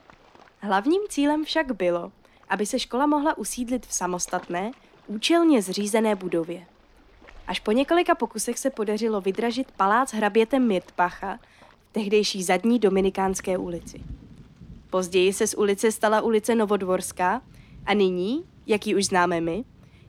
Hlavním cílem však bylo, aby se škola mohla usídlit v samostatné, účelně zřízené budově. Až po několika pokusech se podařilo vydražit palác hraběte Mirtpacha v tehdejší zadní Dominikánské ulici. Později se z ulice stala ulice Novodvorská a nyní, jak ji už známe my,